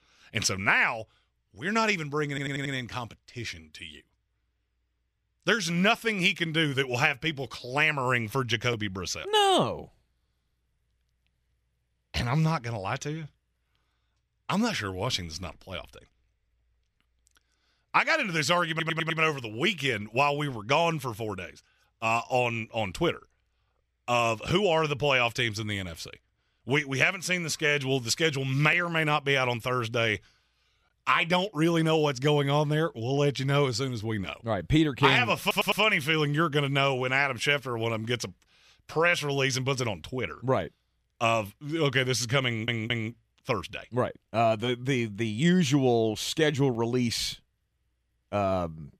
And so now we're not even bringing in competition to you there's nothing he can do that will have people clamoring for jacoby brissett no and i'm not gonna lie to you i'm not sure washington's not a playoff team i got into this argument over the weekend while we were gone for four days uh, on, on twitter of who are the playoff teams in the nfc we, we haven't seen the schedule the schedule may or may not be out on thursday I don't really know what's going on there. We'll let you know as soon as we know. All right, Peter King. I have a funny feeling you're going to know when Adam Schefter or one of them gets a press release and puts it on Twitter. Right. Of okay, this is coming Thursday. Right. Uh, the the the usual schedule release, um,